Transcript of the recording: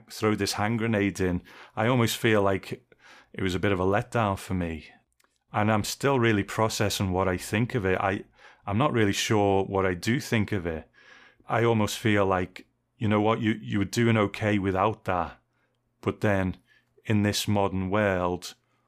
throw this hand grenade in. I almost feel like it was a bit of a letdown for me, and I'm still really processing what I think of it. I, I'm not really sure what I do think of it. I almost feel like you know what you you would do okay without that, but then in this modern world,